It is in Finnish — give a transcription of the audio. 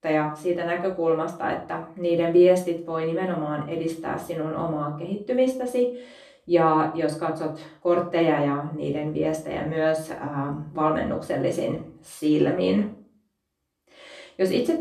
siitä näkökulmasta, että niiden viestit voi nimenomaan edistää sinun omaa kehittymistäsi. Ja jos katsot kortteja ja niiden viestejä myös valmennuksellisin silmin, jos itse